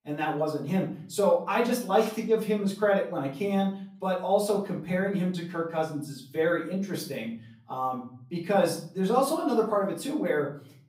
And that wasn't him. So I just like to give him his credit when I can. But also comparing him to Kirk Cousins is very interesting um, because there's also another part of it too, where